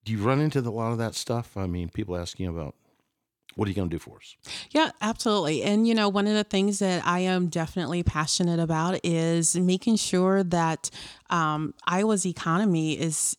do you run into the, a lot of that stuff? I mean, people asking about what are you going to do for us yeah absolutely and you know one of the things that i am definitely passionate about is making sure that um, iowa's economy is